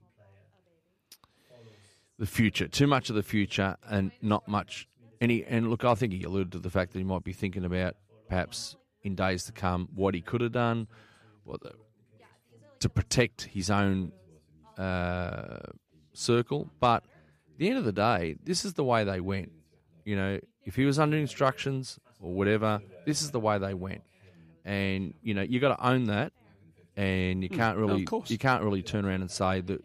the future, too much of the future, and not much any. And look, I think he alluded to the fact that he might be thinking about perhaps in days to come what he could have done, what the, to protect his own uh, circle. But at the end of the day, this is the way they went. You know, if he was under instructions or whatever, this is the way they went, and you know you got to own that. And you can't really, no, of you can't really turn around and say that